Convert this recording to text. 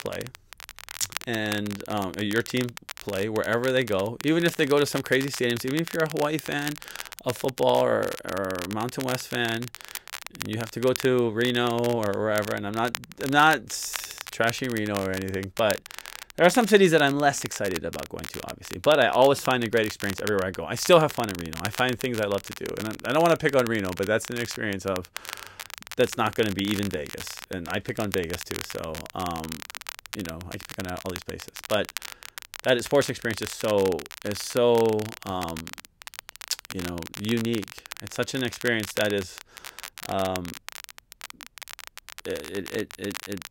play and um, your team play wherever they go even if they go to some crazy stadiums even if you're a hawaii fan of football or, or mountain west fan you have to go to Reno or wherever, and I'm not I'm not trashing Reno or anything, but there are some cities that I'm less excited about going to. Obviously, but I always find a great experience everywhere I go. I still have fun in Reno. I find things I love to do, and I don't want to pick on Reno, but that's an experience of that's not going to be even Vegas, and I pick on Vegas too. So um, you know, I pick on all these places, but that sports experience is so is so um, you know unique. It's such an experience that is. Um, it it it it